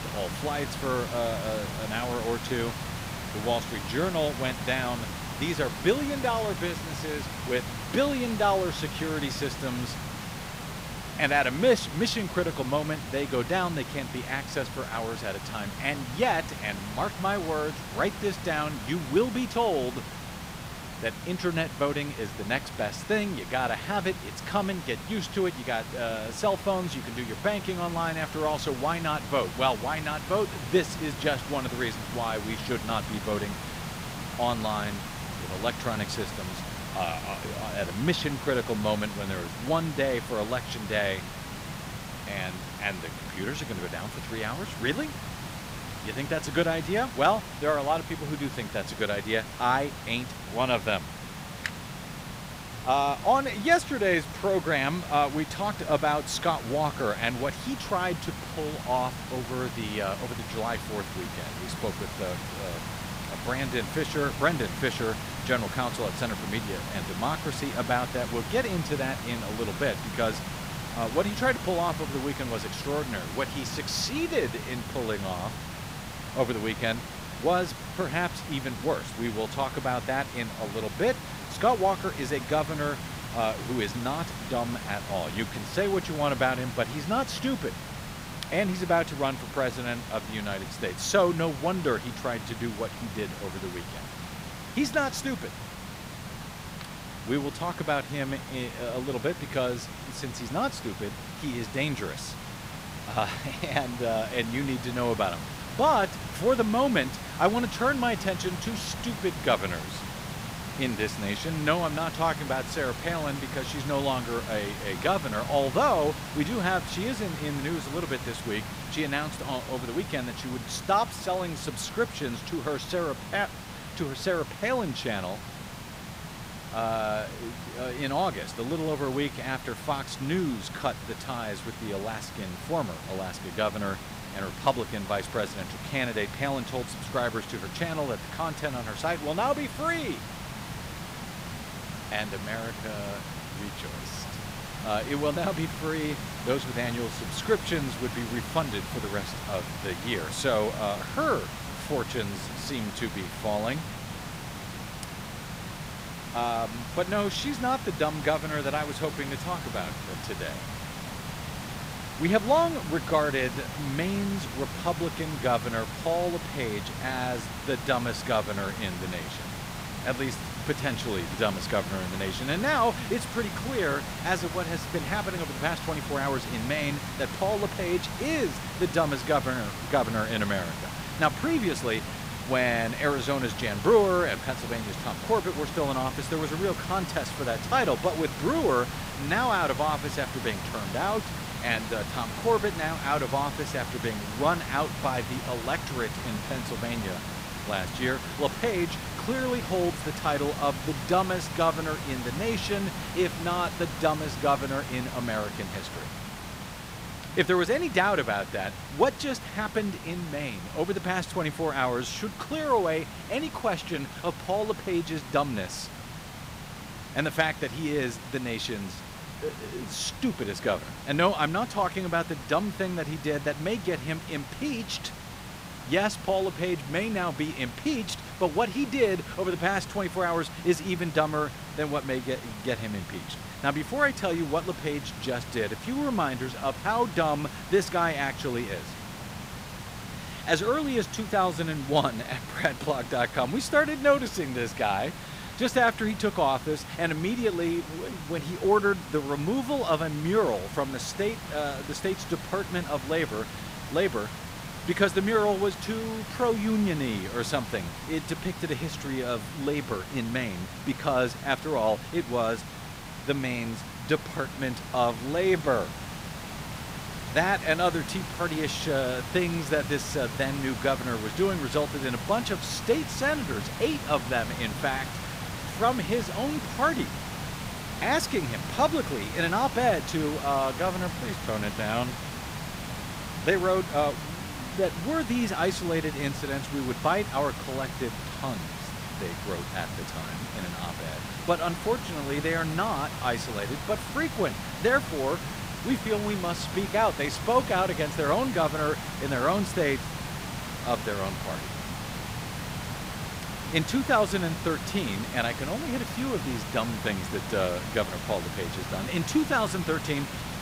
all flights for uh, an hour or two. The Wall Street Journal went down. These are billion dollar businesses with billion dollar security systems. And at a miss, mission critical moment, they go down. They can't be accessed for hours at a time. And yet, and mark my words, write this down you will be told. That internet voting is the next best thing. You gotta have it. It's coming. Get used to it. You got uh, cell phones. You can do your banking online. After all, so why not vote? Well, why not vote? This is just one of the reasons why we should not be voting online with electronic systems uh, at a mission critical moment when there is one day for election day, and and the computers are going to go down for three hours. Really? You think that's a good idea? Well, there are a lot of people who do think that's a good idea. I ain't one of them. Uh, on yesterday's program, uh, we talked about Scott Walker and what he tried to pull off over the uh, over the July Fourth weekend. We spoke with uh, uh, Brandon Fisher, Brendan Fisher, general counsel at Center for Media and Democracy, about that. We'll get into that in a little bit because uh, what he tried to pull off over the weekend was extraordinary. What he succeeded in pulling off. Over the weekend was perhaps even worse. We will talk about that in a little bit. Scott Walker is a governor uh, who is not dumb at all. You can say what you want about him, but he's not stupid. And he's about to run for president of the United States. So no wonder he tried to do what he did over the weekend. He's not stupid. We will talk about him a little bit because since he's not stupid, he is dangerous. Uh, and uh, and you need to know about them. But for the moment, I want to turn my attention to stupid governors in this nation. No, I'm not talking about Sarah Palin because she's no longer a, a governor, although we do have she is in in the news a little bit this week. She announced o- over the weekend that she would stop selling subscriptions to her Sarah pa- to her Sarah Palin channel. Uh, in August, a little over a week after Fox News cut the ties with the Alaskan, former Alaska governor and Republican vice presidential candidate, Palin told subscribers to her channel that the content on her site will now be free. And America rejoiced. Uh, it will now be free. Those with annual subscriptions would be refunded for the rest of the year. So uh, her fortunes seem to be falling. Um, but no, she's not the dumb governor that I was hoping to talk about uh, today. We have long regarded Maine's Republican governor, Paul LePage, as the dumbest governor in the nation. At least potentially the dumbest governor in the nation. And now it's pretty clear, as of what has been happening over the past twenty four hours in Maine, that Paul LePage is the dumbest governor governor in America. Now, previously, when Arizona's Jan Brewer and Pennsylvania's Tom Corbett were still in office, there was a real contest for that title. But with Brewer now out of office after being termed out, and uh, Tom Corbett now out of office after being run out by the electorate in Pennsylvania, Last year, LePage clearly holds the title of the dumbest governor in the nation, if not the dumbest governor in American history. If there was any doubt about that, what just happened in Maine over the past 24 hours should clear away any question of Paul LePage's dumbness and the fact that he is the nation's stupidest governor. And no, I'm not talking about the dumb thing that he did that may get him impeached. Yes, Paul LePage may now be impeached, but what he did over the past 24 hours is even dumber than what may get, get him impeached. Now, before I tell you what LePage just did, a few reminders of how dumb this guy actually is. As early as 2001 at Bradblog.com, we started noticing this guy, just after he took office, and immediately when he ordered the removal of a mural from the state uh, the state's Department of Labor, labor. Because the mural was too pro union y or something. It depicted a history of labor in Maine because, after all, it was the Maine's Department of Labor. That and other Tea Party ish uh, things that this uh, then new governor was doing resulted in a bunch of state senators, eight of them, in fact, from his own party, asking him publicly in an op ed to, uh, Governor, please tone it down. They wrote, uh, that were these isolated incidents, we would bite our collective tongues, they wrote at the time in an op ed. But unfortunately, they are not isolated but frequent. Therefore, we feel we must speak out. They spoke out against their own governor in their own state of their own party. In 2013, and I can only hit a few of these dumb things that uh, Governor Paul LePage has done, in